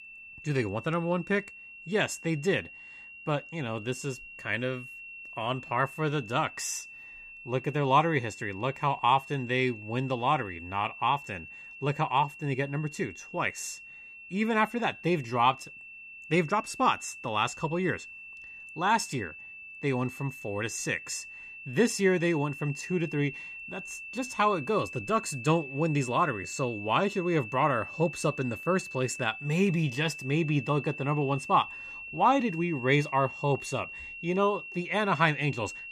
Do they want the number one pick? yes they did but you know this is kind of on par for the ducks look at their lottery history look how often they win the lottery not often look how often they get number 2 twice even after that they've dropped they've dropped spots the last couple years last year they went from 4 to 6 this year they went from two to three. That's just how it goes. The Ducks don't win these lotteries, so why should we have brought our hopes up in the first place that maybe, just maybe, they'll get the number one spot? Why did we raise our hopes up? You know, the Anaheim Angels.